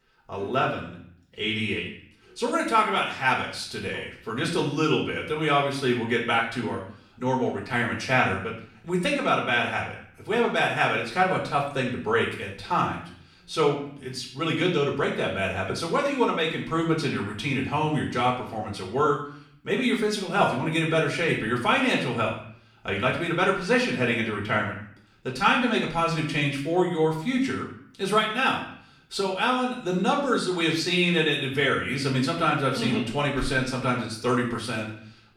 1188. So we're going to talk about habits today for just a little bit. Then we obviously will get back to our normal retirement chatter, but we think about a bad habit if we have a bad habit, it's kind of a tough thing to break at times. so it's really good, though, to break that bad habit. so whether you want to make improvements in your routine at home, your job performance at work, maybe your physical health, you want to get in better shape or your financial health, uh, you'd like to be in a better position heading into retirement. the time to make a positive change for your future is right now. so, alan, the numbers that we have seen, and it varies. i mean, sometimes i've seen mm-hmm. 20%, sometimes it's